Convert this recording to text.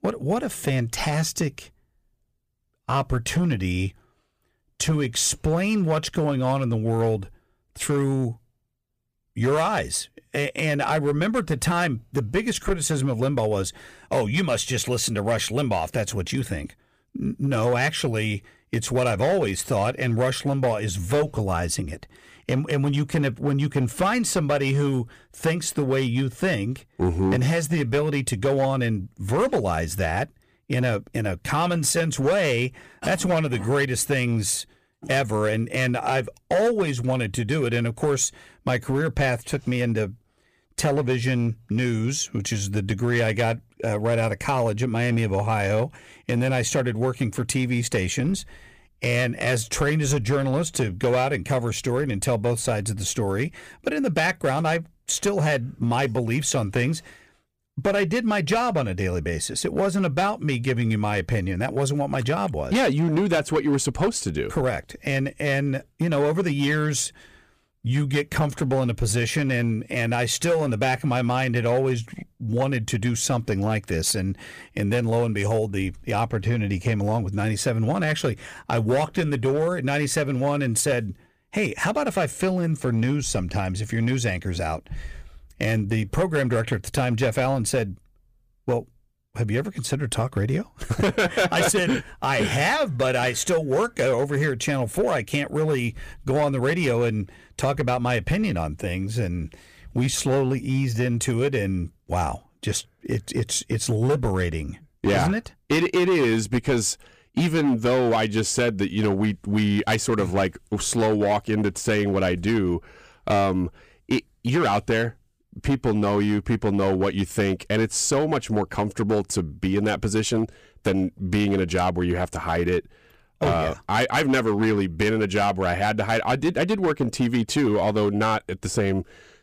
"What what a fantastic opportunity to explain what's going on in the world through." your eyes and i remember at the time the biggest criticism of limbaugh was oh you must just listen to rush limbaugh if that's what you think no actually it's what i've always thought and rush limbaugh is vocalizing it and, and when you can when you can find somebody who thinks the way you think mm-hmm. and has the ability to go on and verbalize that in a in a common sense way that's one of the greatest things Ever and and I've always wanted to do it and of course my career path took me into television news which is the degree I got uh, right out of college at Miami of Ohio and then I started working for TV stations and as trained as a journalist to go out and cover a story and tell both sides of the story but in the background I still had my beliefs on things but i did my job on a daily basis it wasn't about me giving you my opinion that wasn't what my job was yeah you knew that's what you were supposed to do correct and and you know over the years you get comfortable in a position and and i still in the back of my mind had always wanted to do something like this and and then lo and behold the, the opportunity came along with 97 actually i walked in the door at 97 and said hey how about if i fill in for news sometimes if your news anchor's out and the program director at the time, Jeff Allen, said, "Well, have you ever considered talk radio?" I said, "I have, but I still work over here at Channel Four. I can't really go on the radio and talk about my opinion on things." And we slowly eased into it. And wow, just it, it's it's liberating, yeah. isn't it? It it is because even though I just said that, you know, we we I sort of like slow walk into saying what I do. Um, it, you're out there. People know you. People know what you think, and it's so much more comfortable to be in that position than being in a job where you have to hide it. Oh, yeah. uh, I, I've never really been in a job where I had to hide. I did. I did work in TV too, although not at the same